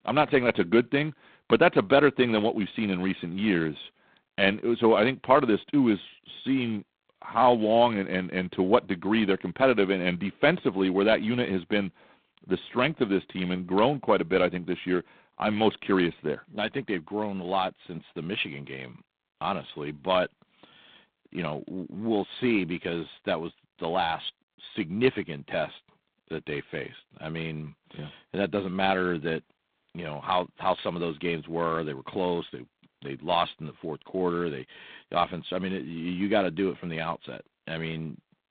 I'm not saying that's a good thing, but that's a better thing than what we've seen in recent years. And so I think part of this, too, is seeing how long and, and, and to what degree they're competitive in. and defensively, where that unit has been the strength of this team and grown quite a bit, I think, this year. I'm most curious there. I think they've grown a lot since the Michigan game honestly but you know we'll see because that was the last significant test that they faced i mean yeah. and that doesn't matter that you know how how some of those games were they were close they they lost in the fourth quarter they the offense i mean it, you, you got to do it from the outset i mean